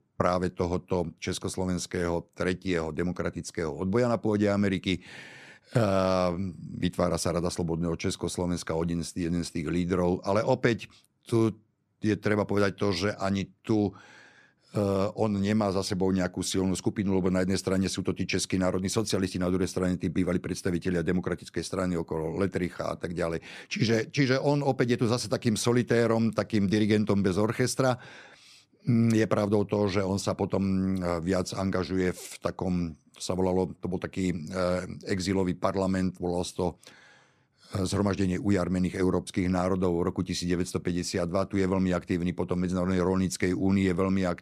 práve tohoto československého, tretieho demokratického odboja na pôde Ameriky. Ehm, vytvára sa Rada Slobodného Československa, jeden z tých lídrov, ale opäť tu je treba povedať to, že ani tu... Uh, on nemá za sebou nejakú silnú skupinu, lebo na jednej strane sú to tí českí národní socialisti, na druhej strane tí bývalí predstavitelia demokratickej strany okolo Letricha a tak ďalej. Čiže, čiže, on opäť je tu zase takým solitérom, takým dirigentom bez orchestra. Je pravdou to, že on sa potom viac angažuje v takom, sa volalo, to bol taký exílový parlament, volalo to zhromaždenie ujarmených európskych národov v roku 1952. Tu je veľmi aktívny, potom Medzinárodnej roľníckej únie je veľmi